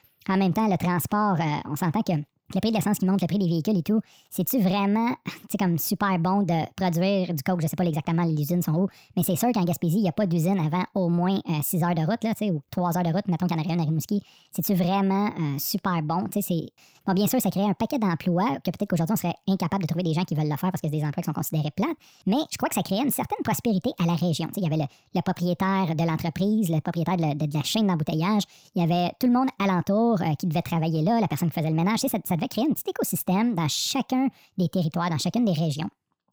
En même temps, le transport, euh, on s'entend que le prix de l'essence qui monte, le prix des véhicules et tout, c'est-tu vraiment, tu comme super bon de produire du coke? Je ne sais pas exactement les usines sont où, mais c'est sûr qu'en Gaspésie, il n'y a pas d'usine avant au moins 6 euh, heures de route, là, ou 3 heures de route. Mettons qu'il n'y en a une à Rimouski. C'est-tu vraiment, euh, bon? tu sais, c'est vraiment super bon. Bien sûr, ça crée un paquet d'emplois que peut-être qu'aujourd'hui, on serait incapable de trouver des gens qui veulent le faire parce que c'est des emplois qui sont considérés plates. Mais je crois que ça crée une certaine prospérité à la région. Tu sais, il y avait le, le propriétaire de l'entreprise, le propriétaire de, le, de, de la chaîne d'embouteillage. Il y avait tout le monde alentour qui devait travailler là, la personne qui faisait le ménage. Ça, ça devait créer un petit écosystème dans chacun des territoires, dans chacune des régions.